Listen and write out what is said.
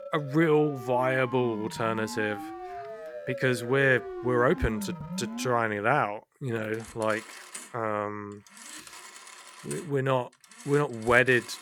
a real viable alternative because we're, we're open to to trying it out, you know, like um we are not we're not wedded